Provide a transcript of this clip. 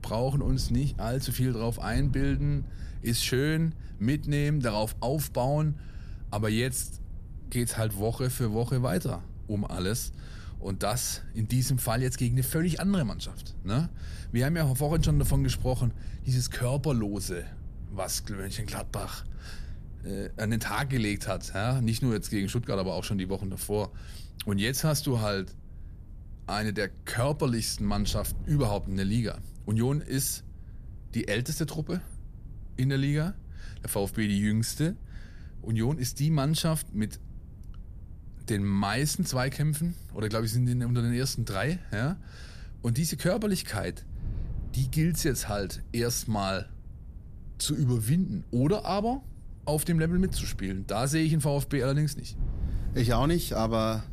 brauchen uns nicht allzu viel darauf einbilden. Ist schön, mitnehmen, darauf aufbauen. Aber jetzt geht es halt Woche für Woche weiter um alles. Und das in diesem Fall jetzt gegen eine völlig andere Mannschaft. Ne? Wir haben ja vorhin schon davon gesprochen, dieses Körperlose, was gladbach äh, an den Tag gelegt hat. Ja? Nicht nur jetzt gegen Stuttgart, aber auch schon die Wochen davor. Und jetzt hast du halt eine der körperlichsten Mannschaften überhaupt in der Liga. Union ist die älteste Truppe in der Liga, der VFB die jüngste. Union ist die Mannschaft mit den meisten Zweikämpfen oder glaube ich sind die unter den ersten drei. Ja? Und diese Körperlichkeit, die gilt es jetzt halt erstmal zu überwinden oder aber auf dem Level mitzuspielen. Da sehe ich in VfB allerdings nicht. Ich auch nicht, aber